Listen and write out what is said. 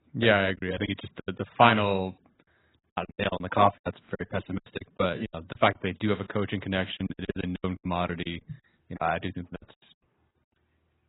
yeah i agree i think it's just the the final not a nail in the coffin that's very pessimistic but you know the fact that they do have a coaching connection it is a known commodity you know i do think that's